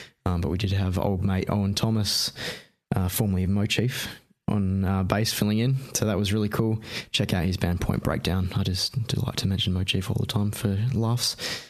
um, but we did have old mate Owen Thomas, uh, formerly of Mo Chief, on uh, bass filling in. So that was really cool. Check out his band Point Breakdown. I just do like to mention Mo Chief all the time for laughs.